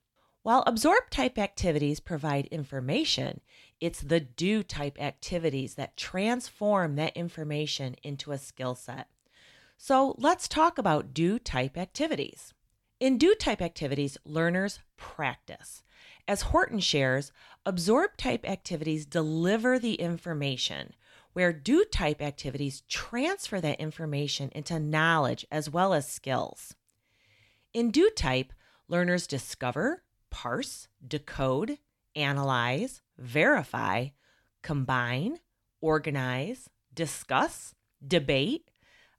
While absorb type activities provide information, it's the do type activities that transform that information into a skill set. So let's talk about do type activities. In do type activities, learners practice. As Horton shares, absorb type activities deliver the information, where do type activities transfer that information into knowledge as well as skills. In do type, learners discover, parse decode analyze verify combine organize discuss debate